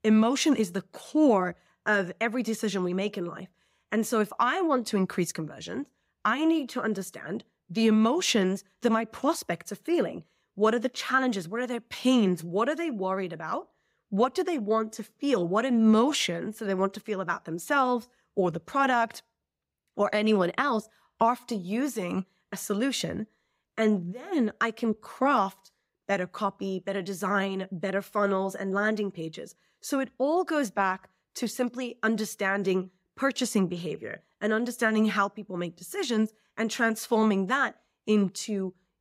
emotion is the core of every decision we make in life. And so if I want to increase conversions, I need to understand the emotions that my prospects are feeling. What are the challenges? What are their pains? What are they worried about? What do they want to feel? What emotions do they want to feel about themselves or the product or anyone else after using a solution? And then I can craft better copy, better design, better funnels and landing pages. So it all goes back to simply understanding purchasing behavior and understanding how people make decisions and transforming that into,